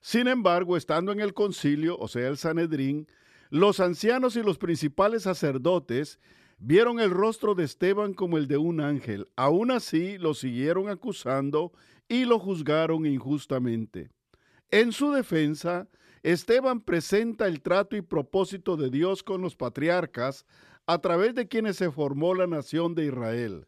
Sin embargo, estando en el concilio, o sea, el Sanedrín, los ancianos y los principales sacerdotes Vieron el rostro de Esteban como el de un ángel, aun así lo siguieron acusando y lo juzgaron injustamente. En su defensa, Esteban presenta el trato y propósito de Dios con los patriarcas a través de quienes se formó la nación de Israel.